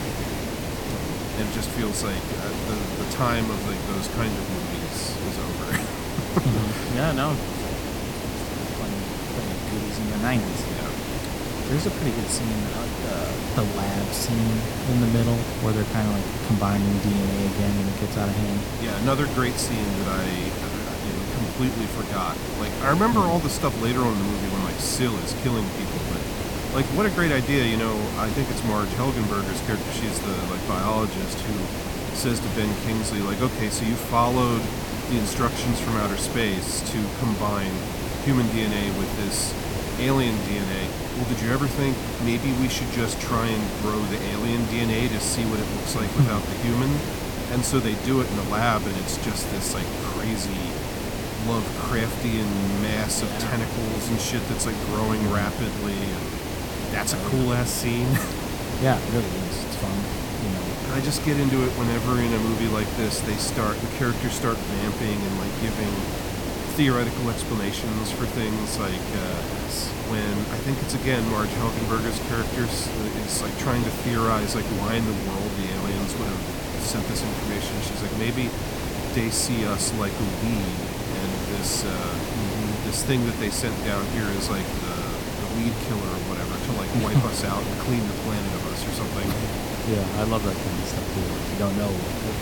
Yeah, totally. And it just feels like uh, the the time of like those kind of movies is over. mm-hmm. Yeah, know. So that's why we still got plenty of plenty of goodies in the '90s. Yeah, there's a pretty good scene. I like the the lab scene in the middle where they're kind of like combining DNA again, and it gets out of hand. Yeah, another great scene that I uh, again completely forgot. Like I remember mm-hmm. all the stuff later on in the movie when like Sil is killing people, but. Like what a great idea, you know, I think it's Marge Helgenberger's character. She's the like biologist who says to Ben Kingsley like, "Okay, so you followed the instructions from outer space to combine human DNA with this alien DNA. Well, did you ever think maybe we should just try and grow the alien DNA to see what it looks like without the human?" And so they do it in a lab and it's just this like crazy Lovecraftian mass of yeah. tentacles and shit that's like growing mm-hmm. rapidly and that's a uh, cool-ass yeah. scene. yeah, it really is. It's fun, you know. And I just get into it whenever in a movie like this they start... The characters start vamping and, like, giving theoretical explanations for things, like... Uh, yes. When, I think it's, again, Marge Helgenberger's character is, like, trying to theorize, like, why in the world the aliens would have sent this information. She's like, maybe... They see us like a weed, and this uh mm-hmm. this thing that they sent down here is like the the weed killer or whatever to like wipe us out and clean the planet of us or something. Mm-hmm. yeah, I love that kind of stuff too, like you don't know if